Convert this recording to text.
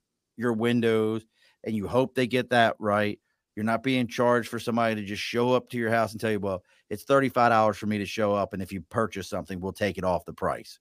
your windows and you hope they get that right. You're not being charged for somebody to just show up to your house and tell you, well, it's $35 for me to show up. And if you purchase something, we'll take it off the price.